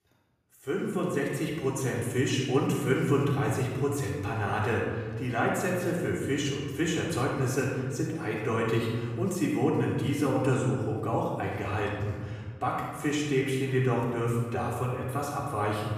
65% Fisch und 35% Panade. Die Leitsätze für Fisch und Fischerzeugnisse sind eindeutig und sie wurden in dieser Untersuchung auch eingehalten. Backfischstäbchen jedoch dürfen davon etwas abweichen.